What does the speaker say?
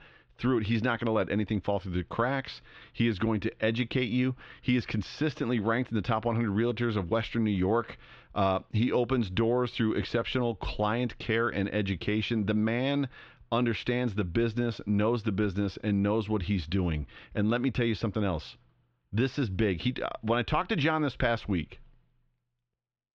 Through it. He's not going to let anything fall through the cracks. He is going to educate you. He is consistently ranked in the top 100 realtors of Western New York. Uh, he opens doors through exceptional client care and education. The man understands the business, knows the business, and knows what he's doing. And let me tell you something else this is big. He, when I talked to John this past week,